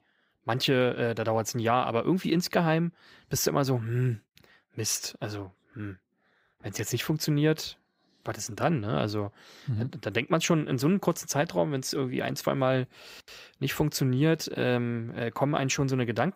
Manche, äh, da dauert es ein Jahr, aber irgendwie insgeheim bist du immer so, hm, Mist. Also, hm. wenn es jetzt nicht funktioniert, was ist denn dran, ne? also, mhm. dann? Also, dann denkt man schon in so einem kurzen Zeitraum, wenn es irgendwie ein, zwei Mal nicht funktioniert, ähm, äh, kommen einem schon so eine